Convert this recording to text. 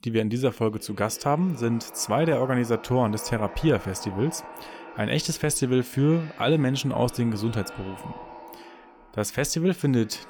die wir in dieser Folge zu Gast haben, sind zwei der Organisatoren des Therapia-Festivals, ein echtes Festival für alle Menschen aus den Gesundheitsberufen. Das Festival findet